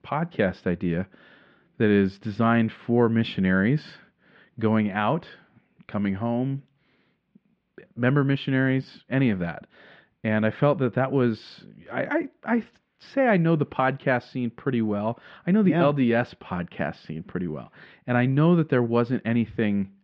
podcast idea that is designed for missionaries going out, coming home, member missionaries, any of that. And I felt that that was. I, I I say I know the podcast scene pretty well. I know the yeah. LDS podcast scene pretty well. And I know that there wasn't anything